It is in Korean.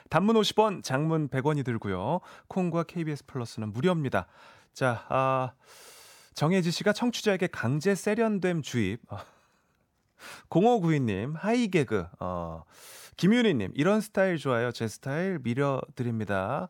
단문 50원, 장문 100원이 들고요. 콩과 KBS 플러스는 무료입니다. 자, 아, 정혜지 씨가 청취자에게 강제 세련됨 주입. 아, 0592님, 하이개그. 어... 아, 김윤희님, 이런 스타일 좋아요. 제 스타일 미려드립니다.